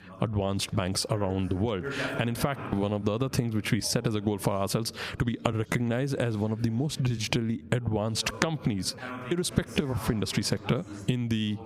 advanced banks around the world and in fact one of the other things which we set as a goal for ourselves to be recognized as one of the most digitally advanced companies Irrespective of industry sector in the